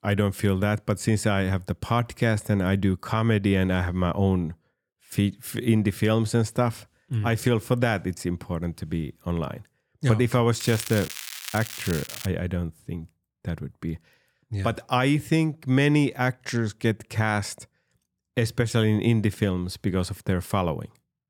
I don't feel that. But since I have the podcast and I do comedy and I have my own fi- indie films and stuff, mm-hmm. I feel for that it's important to be online. But oh. if I was just an actor, I, I don't think that would be. Yeah. But I think many actors get cast, especially in indie films, because of their following.